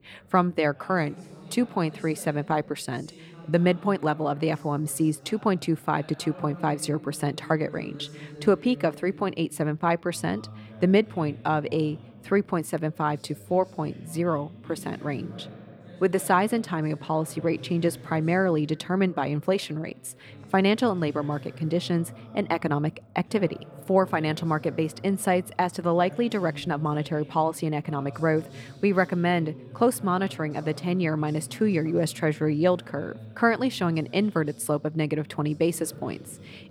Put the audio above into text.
from their current. the midpoint level of the FOMC's 2.25 to 2.50% target range, to a peak of 3.875%, the midpoint of a 3.75 to 4.0% range. With the size and timing of policy rate changes primarily determined by inflation rates, financial and labor market conditions, and economic activity. For financial market based insights as to the likely direction of monetary policy and economic growth, we recommend close monitoring of the 10 year minus 2 year U.S. Treasury yield curve, currently showing an inverted slope of negative 20 basis points.